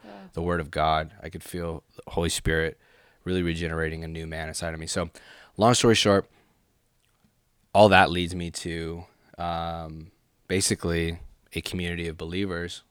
the word of God. I could feel the Holy Spirit really regenerating a new man inside of me. So, long story short, all that leads me to um, basically a community of believers